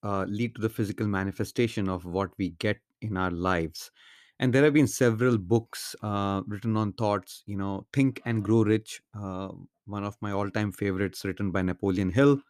uh, lead to the physical manifestation of what we get in our lives. And there have been several books uh, written on thoughts. You know, Think and Grow Rich, uh, one of my all time favorites, written by Napoleon Hill in